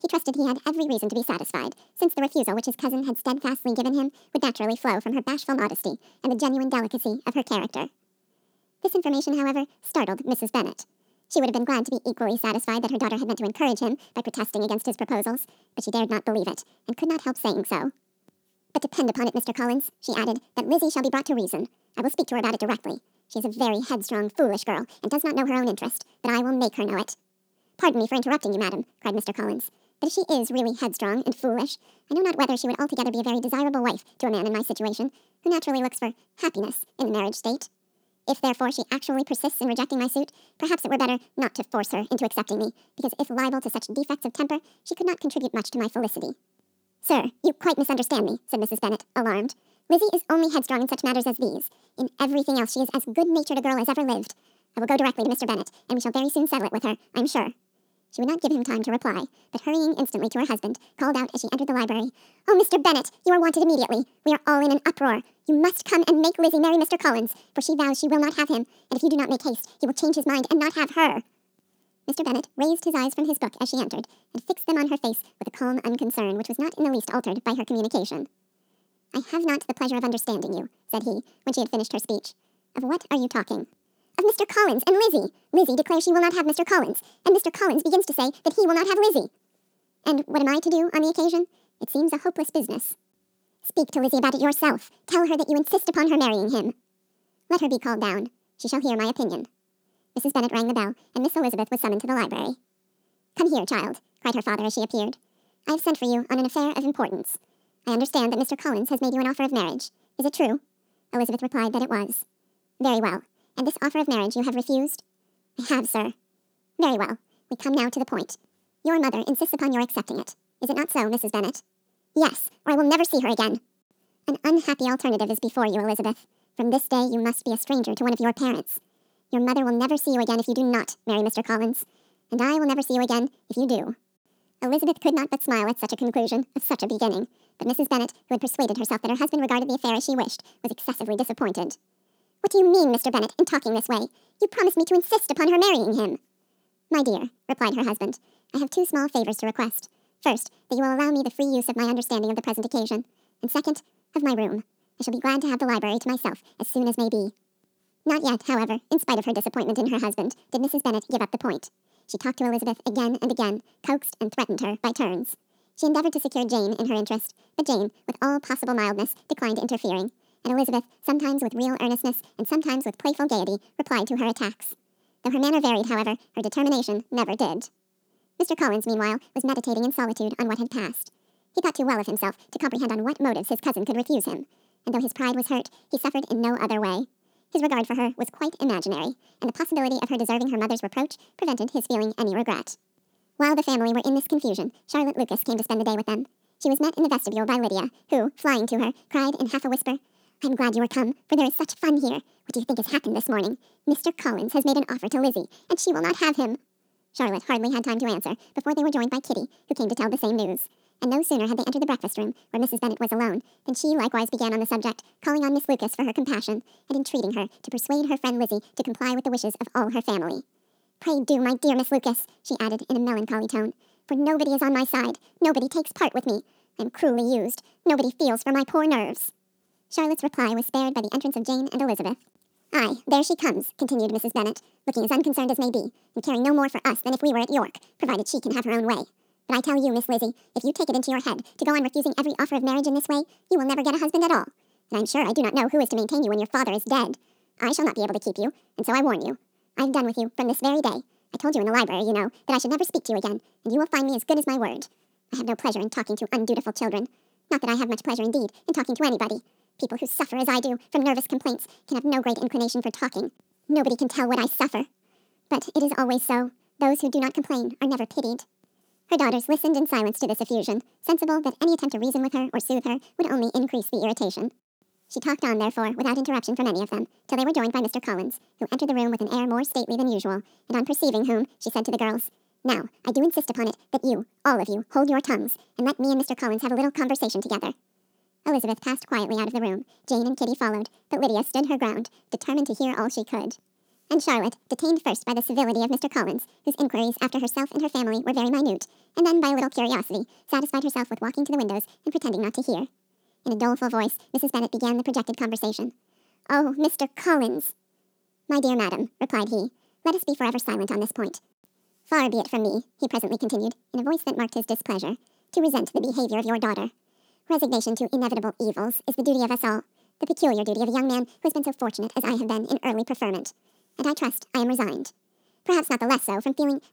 he trusted he had every reason to be satisfied since the refusal which his cousin had steadfastly given him would naturally flow from her bashful modesty and the genuine delicacy of her character this information however startled Mrs Bennett she would have been glad to be equally satisfied that her daughter had meant to encourage him by protesting against his proposals but she dared not believe it and could not help saying so. but depend upon it mister collins she added that lizzie shall be brought to reason i will speak to her about it directly she is a very headstrong foolish girl and does not know her own interest but i will make her know it pardon me for interrupting you madam cried mister collins. But if she is really headstrong and foolish, I know not whether she would altogether be a very desirable wife to a man in my situation, who naturally looks for happiness in the marriage state. If, therefore, she actually persists in rejecting my suit, perhaps it were better not to force her into accepting me, because if liable to such defects of temper, she could not contribute much to my felicity. Sir, you quite misunderstand me," said Mrs. Bennet, alarmed. "Lizzy is only headstrong in such matters as these; in everything else she is as good-natured a girl as ever lived. I will go directly to Mr. Bennet, and we shall very soon settle it with her, I'm sure." She would not give him time to reply, but hurrying instantly to her husband, called out as she entered the library, "Oh, Mr. Bennet, you are wanted immediately. We are all in an uproar." you must come and make lizzie marry mr collins for she vows she will not have him and if you do not make haste he will change his mind and not have her. mister bennet raised his eyes from his book as she entered and fixed them on her face with a calm unconcern which was not in the least altered by her communication i have not the pleasure of understanding you said he when she had finished her speech of what are you talking of mr. collins and lizzie. lizzie declares she will not have mr. collins, and mr. collins begins to say that he will not have lizzie. and what am i to do on the occasion? it seems a hopeless business." "speak to lizzie about it yourself. tell her that you insist upon her marrying him." "let her be called down. she shall hear my opinion." missus bennet rang the bell, and miss elizabeth was summoned to the library. "Come here, child," cried her father, as she appeared, "I have sent for you on an affair of importance. I understand that mr Collins has made you an offer of marriage; is it true?" Elizabeth replied that it was. "Very well; and this offer of marriage you have refused?" "I have, sir." "Very well; we come now to the point. Your mother insists upon your accepting it; is it not so, mrs Bennet?" Yes, or I will never see her again. An unhappy alternative is before you, Elizabeth. From this day you must be a stranger to one of your parents. Your mother will never see you again if you do not marry Mr. Collins, and I will never see you again if you do. Elizabeth could not but smile at such a conclusion of such a beginning, but Mrs. Bennet, who had persuaded herself that her husband regarded the affair as she wished was excessively disappointed "What do you mean, Mr. Bennet, in talking this way? You promised me to insist upon her marrying him." "My dear," replied her husband, "I have two small favours to request. First, that you will allow me the free use of my understanding of the present occasion, and second, of my room." I shall be glad to have the library to myself as soon as may be. Not yet, however, in spite of her disappointment in her husband, did Mrs. Bennet give up the point. She talked to Elizabeth again and again, coaxed and threatened her by turns. She endeavoured to secure Jane in her interest, but Jane, with all possible mildness, declined interfering, and Elizabeth, sometimes with real earnestness and sometimes with playful gaiety replied to her attacks though her manner varied however her determination never did mr collins meanwhile was meditating in solitude on what had passed he thought too well of himself to comprehend on what motives his cousin could refuse him and though his pride was hurt he suffered in no other way his regard for her was quite imaginary and the possibility of her deserving her mother's reproach prevented his feeling any regret. While the family were in this confusion, Charlotte Lucas came to spend the day with them. She was met in the vestibule by Lydia, who, flying to her, cried in half a whisper, I am glad you are come, for there is such fun here. What do you think has happened this morning? Mr. Collins has made an offer to Lizzie, and she will not have him. Charlotte hardly had time to answer before they were joined by Kitty, who came to tell the same news, and no sooner had they entered the breakfast room, where Mrs. Bennet was alone, than she likewise began on the subject, calling on Miss Lucas for her compassion, and entreating her to persuade her friend Lizzie to comply with the wishes of all her family. Pray do, my dear Miss Lucas, she added in a melancholy tone, for nobody is on my side nobody takes part with me i am cruelly used nobody feels for my poor nerves charlotte's reply was spared by the entrance of jane and elizabeth. ay there she comes continued missus bennet looking as unconcerned as may be and caring no more for us than if we were at york provided she can have her own way but i tell you miss lizzy if you take it into your head to go on refusing every offer of marriage in this way. You will never get a husband at all, and I am sure I do not know who is to maintain you when your father is dead. I shall not be able to keep you, and so I warn you. I have done with you from this very day. I told you in the library, you know, that I should never speak to you again, and you will find me as good as my word. I have no pleasure in talking to undutiful children. Not that I have much pleasure, indeed, in talking to anybody. People who suffer, as I do, from nervous complaints can have no great inclination for talking. Nobody can tell what I suffer. But it is always so: those who do not complain are never pitied. Her daughters listened in silence to this effusion, sensible that any attempt to reason with her or soothe her would only increase the irritation. She talked on, therefore, without interruption from any of them, till they were joined by Mr. Collins. Who entered the room with an air more stately than usual, and on perceiving whom, she said to the girls, Now, I do insist upon it that you, all of you, hold your tongues, and let me and Mr. Collins have a little conversation together. Elizabeth passed quietly out of the room, Jane and Kitty followed, but Lydia stood her ground, determined to hear all she could. And Charlotte, detained first by the civility of Mr. Collins, Whose inquiries after herself and her family were very minute, and then, by a little curiosity, satisfied herself with walking to the windows and pretending not to hear. In a doleful voice, Mrs. Bennet began the projected conversation. Oh, Mr. Collins! My dear madam, replied he, let us be forever silent on this point. Far be it from me, he presently continued, in a voice that marked his displeasure. To resent the behavior of your daughter. Resignation to inevitable evils is the duty of us all, the peculiar duty of a young man who has been so fortunate as I have been in early preferment, and I trust I am resigned. Perhaps not the less so from feeling